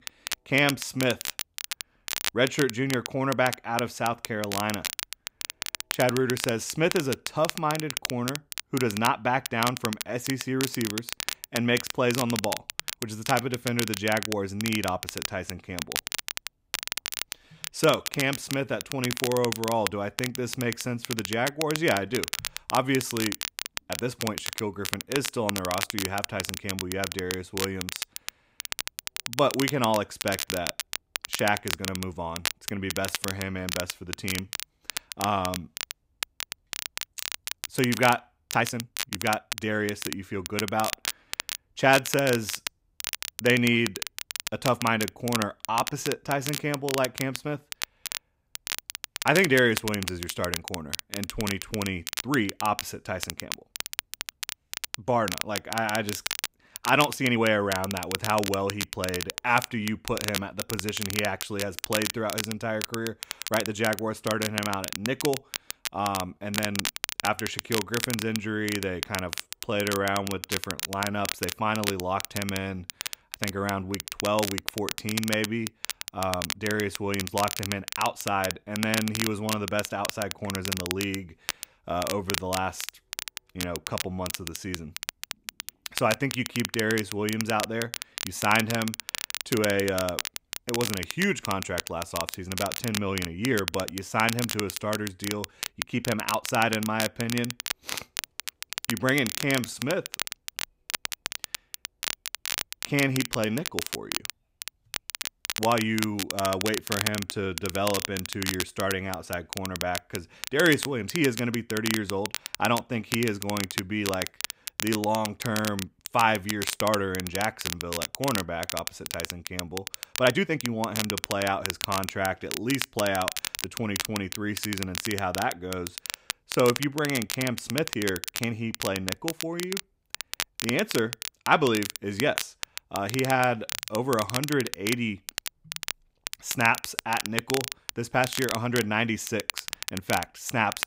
Cam Smith, redshirt junior cornerback out of South Carolina. Chad Reuter says Smith is a tough minded corner who does not back down from SEC receivers and makes plays on the ball, which is the type of defender the Jaguars need opposite Tyson Campbell. So, Cam Smith at 24 overall. Do I think this makes sense for the Jaguars? Yeah, I do. Obviously, at this point, Shaquille Griffin is still on the roster. You have Tyson Campbell, you have Darius Williams, but we can all expect that Shaq is going to move on. It's going to be best for him and best for the team. Um, so you've got Tyson, you've got Darius that you feel good about. Chad says they need a tough minded corner opposite Tyson Campbell, like Camp Smith. I think Darius Williams is your starting corner in twenty twenty-three opposite Tyson Campbell. Barna, like I, I just I don't see any way around that with how well he played after you put him at the position he actually has played throughout his entire career. Right? The Jaguars started him out at nickel. Um, and then after Shaquille Griffin's injury, they kind of played around with different lineups. They finally locked him in, I think around week twelve, week fourteen maybe. Um, darius williams locked him in outside and then he was one of the best outside corners in the league uh, over the last you know, couple months of the season. so i think you keep darius williams out there. you signed him to a uh, it wasn't a huge contract last offseason about 10 million a year but you signed him to a starter's deal you keep him outside in my opinion you bring in cam smith can he play nickel for you? while you uh, wait for him to develop into your starting outside cornerback because darius williams, he is going to be 30 years old. i don't think he is going to be like the long-term five-year starter in jacksonville at cornerback opposite tyson campbell. but i do think you want him to play out his contract, at least play out the 2023 season and see how that goes. so if you bring in cam smith here, can he play nickel for you? the answer, i believe, is yes. Uh, he had over 180 snaps at nickel. This past year 196 in fact snaps